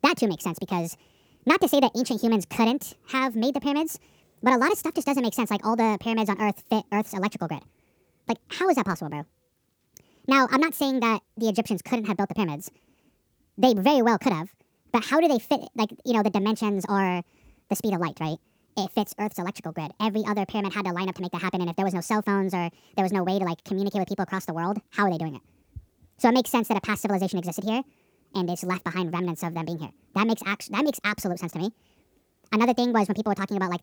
That too makes sense because not to say that ancient humans couldn't have made the pyramids, but a lot of stuff just doesn't make sense. Like all the pyramids on Earth fit Earth's electrical grid. Like, how is that possible, bro? Now, I'm not saying that the Egyptians couldn't have built the pyramids. They very well could have. But how do they fit like you know the dimensions or the speed of light, right? It fits Earth's electrical grid. Every other pyramid had to line up to make that happen. And if there was no cell phones or there was no way to like communicate with people across the world, how are they doing it? So it makes sense that a past civilization existed here and it's left behind remnants of them being here. That makes act- that makes absolute sense to me. Another thing was when people were talking about like